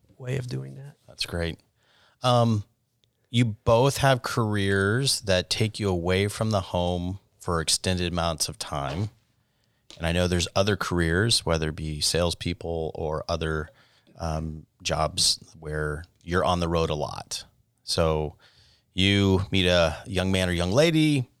way of doing that. That's great. Um, you both have careers that take you away from the home for extended amounts of time, and I know there's other careers, whether it be salespeople or other um, jobs, where you're on the road a lot. So. You meet a young man or young lady,